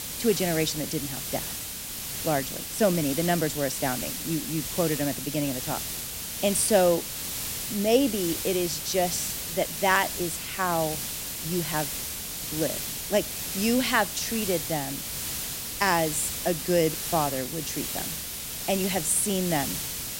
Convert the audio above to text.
to a generation that didn't have dads, largely. So many, the numbers were astounding. You, you quoted them at the beginning of the talk. And so maybe it is just that that is how you have lived. Like you have treated them as a good father would treat them. and you have seen them